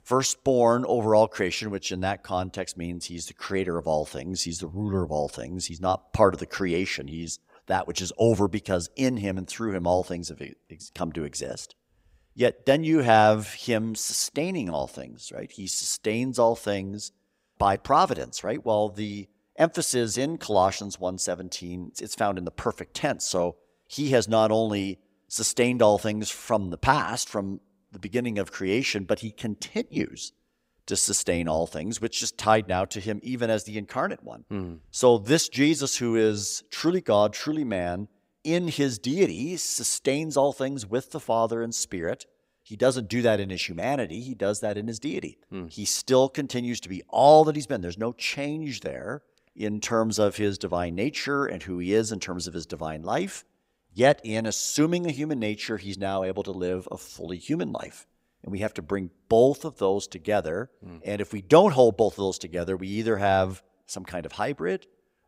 firstborn born over all creation which in that context means he's the creator of all things he's the ruler of all things he's not part of the creation he's that which is over because in him and through him all things have come to exist yet then you have him sustaining all things right he sustains all things by providence right well the emphasis in colossians 1:17 it's found in the perfect tense so he has not only sustained all things from the past from the beginning of creation but he continues to sustain all things which is tied now to him even as the incarnate one mm. so this jesus who is truly god truly man in his deity sustains all things with the father and spirit he doesn't do that in his humanity. He does that in his deity. Hmm. He still continues to be all that he's been. There's no change there in terms of his divine nature and who he is in terms of his divine life. Yet, in assuming a human nature, he's now able to live a fully human life. And we have to bring both of those together. Hmm. And if we don't hold both of those together, we either have some kind of hybrid